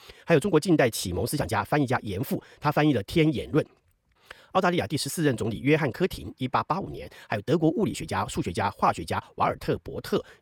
；还有中国近代启蒙思想家、翻译家严复，他翻译了《天演论》。澳大利亚第十四任总理约翰·科廷，一八八五年；还有德国物理学家、数学家、化学家瓦尔特·伯特